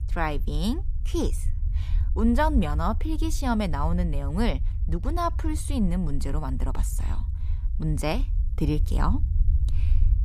드라이빙 퀴즈, 운전면허 필기시험에 나오는 내용을 누구나 풀수 있는 문제로 만들어봤어요. 문제 드릴게요.